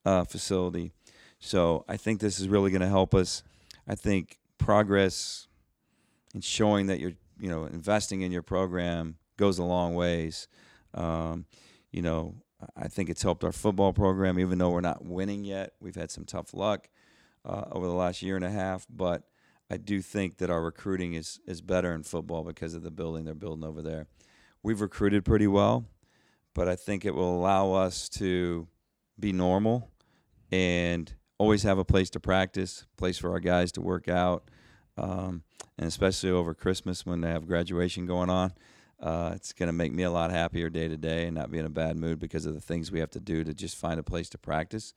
uh, facility. So I think this is really going to help us. I think progress in showing that you're you know investing in your program goes a long ways. Um, you know I think it's helped our football program even though we're not winning yet. We've had some tough luck uh, over the last year and a half, but I do think that our recruiting is, is better in football because of the building they're building over there. We've recruited pretty well, but I think it will allow us to be normal and Always have a place to practice, place for our guys to work out, Um, and especially over Christmas when they have graduation going on. uh, It's going to make me a lot happier day to day and not be in a bad mood because of the things we have to do to just find a place to practice.